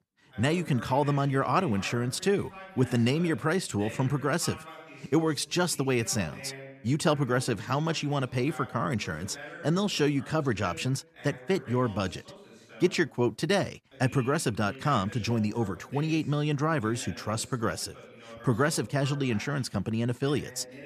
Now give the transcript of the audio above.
Now you can call them on your auto insurance too with the Name Your Price tool from Progressive. It works just the way it sounds. You tell Progressive how much you want to pay for car insurance, and they'll show you coverage options that fit your budget. Get your quote today at progressive.com to join the over 28 million drivers who trust Progressive. Progressive Casualty Insurance Company and Affiliates.